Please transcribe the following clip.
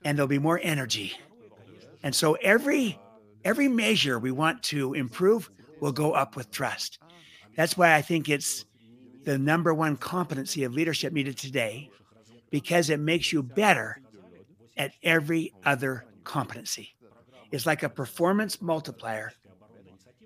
and there'll be more energy. And so every every measure we want to improve. Will go up with trust. That's why I think it's the number one competency of leadership needed today because it makes you better at every other competency. It's like a performance multiplier